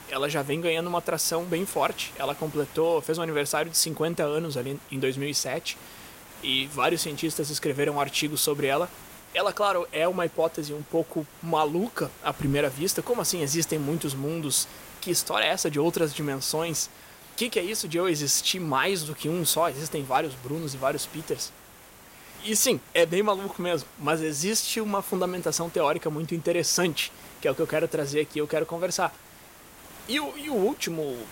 Ela já vem ganhando uma atração bem forte. Ela completou, fez um aniversário de 50 anos ali em 2007, e vários cientistas escreveram artigos sobre ela. Ela, claro, é uma hipótese um pouco maluca à primeira vista. Como assim? Existem muitos mundos? Que história é essa de outras dimensões? O que, que é isso de eu existir mais do que um só? Existem vários Brunos e vários Peters? E sim, é bem maluco mesmo, mas existe uma fundamentação teórica muito interessante, que é o que eu quero trazer aqui, eu quero conversar. E o, e o último